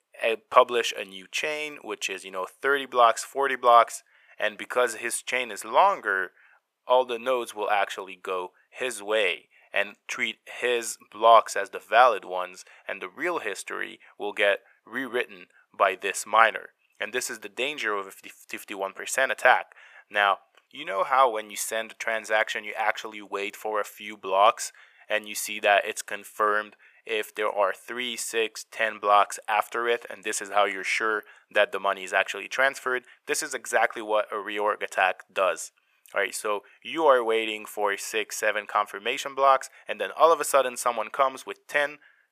publish a new chain which is, you know, 30 blocks, 40 blocks, and because his chain is longer, all the nodes will actually go his way and treat his blocks as the valid ones and the real history will get rewritten by this miner. And this is the danger of a 51% attack. Now, you know how when you send a transaction you actually wait for a few blocks and you see that it's confirmed if there are three six ten blocks after it and this is how you're sure that the money is actually transferred this is exactly what a reorg attack does all right so you are waiting for six seven confirmation blocks and then all of a sudden someone comes with ten